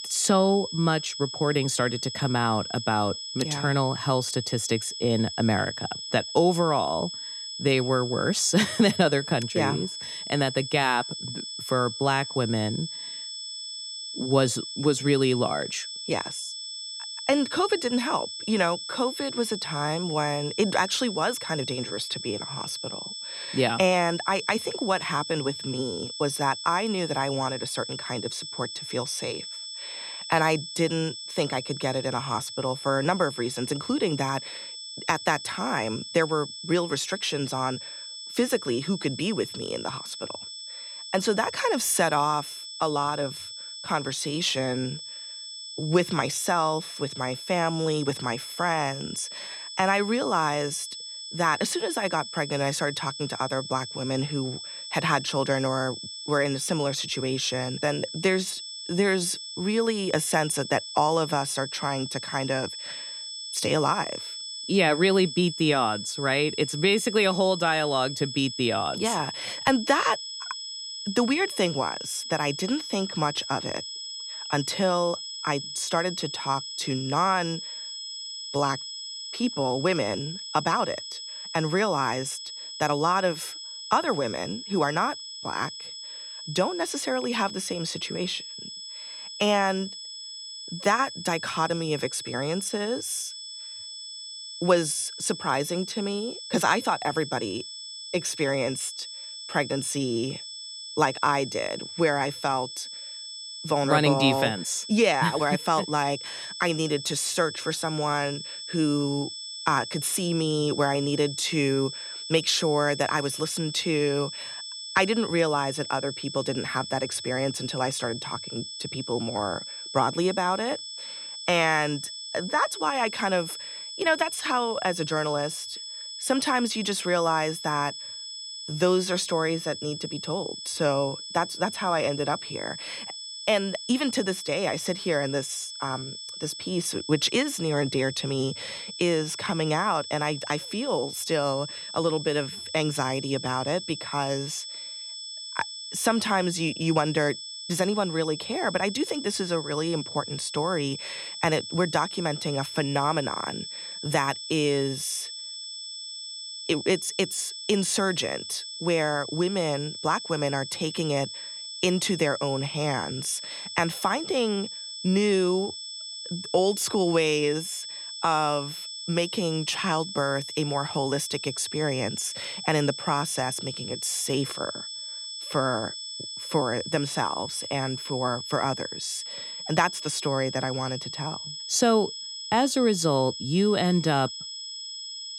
so much reporting started to come out about maternal yeah. health statistics in America that overall they were worse than other countries yeah. and that the gap b- for black women was was really large yes and covid didn't help you know covid was a time when it actually was kind of dangerous to be in a hospital yeah and I, I think what happened with me was that i knew that i wanted a certain kind of support to feel safe and i didn't think i could get it in a hospital for a number of reasons including that at that time there were real restrictions on physically who could be with me in the hospital and so that kind of set off a lot of conversation with myself, with my family, with my friends. And I realized that as soon as I got pregnant, I started talking to other Black women who had had children or were in a similar situation. Then there's, there's really a sense of, that all of us are trying to kind of stay alive. Yeah, really beat the odds, right? It's basically a whole dialogue to beat the odds. Yeah. And that, the weird thing was that I didn't think much of it until. I started to talk to non Black people, women, about it, and realized that a lot of other women who are not Black don't necessarily have the same situation. And that dichotomy of experiences was surprising to me because I thought everybody experienced pregnancy like I did, where I felt. Vulnerable. Running defense, yeah. Where I felt like I needed to search for someone who uh, could see me. Where I needed to make sure that I was listened to. I didn't realize that other people didn't have that experience until I started talking to people more broadly about it, and that's why I kind of, you know, that's how, as a journalist, sometimes you just realize that those are stories that need to be told. So that's that's how I ended up here. And even to this day, I sit here, and this um, this piece, which is near and dear to me, is coming out, and I I feel still a little bit of anxiety about it because sometimes you, you wonder, does anyone really care? But I do think this is a really important story, and it, we're documenting a phenomenon that is it, it's it's insurgent, where women, black women, are taking it into their own hands and finding new old school ways of making childbirth a more holistic experience and in the process making it safer for for themselves and for for others and that's the story that I wanted to tell so as a result you end up